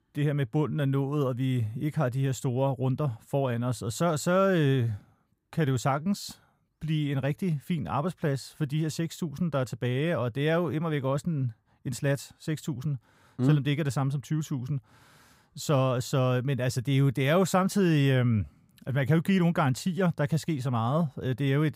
det her med bunden er nået, og vi ikke har de her store runder foran os. Og så, så øh, kan det jo sagtens blive en rigtig fin arbejdsplads for de her 6.000, der er tilbage. Og det er jo imod også en, en slat 6.000, mm. selvom det ikke er det samme som 20.000. Så, så, men altså, det, er jo, det er jo samtidig, øh, at man kan jo give nogle garantier, der kan ske så meget. Det er jo